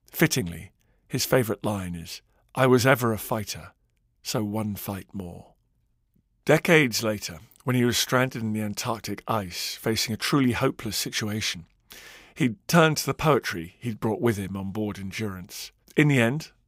Fittingly, his favourite line is, I was ever a fighter, so one fight more. Decades later, when he was stranded in the Antarctic ice, facing a truly hopeless situation, he'd turned to the poetry he'd brought with him on board Endurance. In the end,